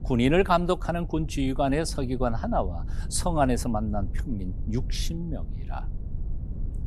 군인을 감독하는 군지휘관의 서기관 하나와 성 안에서 만난 평민 60명이라